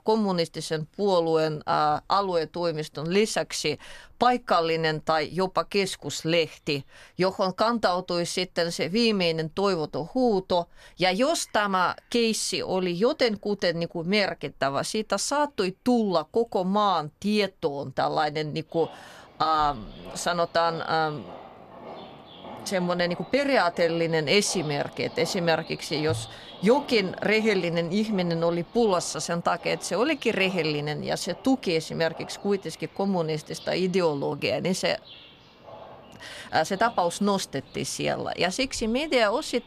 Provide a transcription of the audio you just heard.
kommunistisen puolueen ä, aluetoimiston lisäksi paikallinen tai jopa keskuslehti, johon kantautui sitten se viimeinen toivoton huuto. Ja jos tämä keissi oli jotenkuten niin kuin merkittävä, siitä saattoi tulla koko maan tietoon tällainen, niin kuin, ähm, sanotaan, ähm, Sellainen niin periaatteellinen esimerkki, että esimerkiksi jos jokin rehellinen ihminen oli pulassa sen takia, että se olikin rehellinen ja se tuki esimerkiksi kuitenkin kommunistista ideologiaa, niin se se tapaus nostettiin siellä ja siksi media